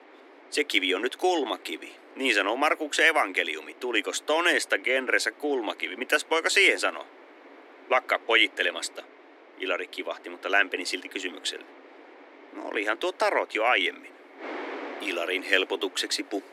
Se kivi on nyt kulmakivi. Niin sanoo Markuksen evankeliumi. Tuliko Stoneesta genressä kulmakivi? Mitäs poika siihen sanoo? Lakkaa pojittelemasta. Ilari kivahti, mutta lämpeni silti kysymykselle. No olihan tuo tarot jo aiemmin. Ilarin helpotukseksi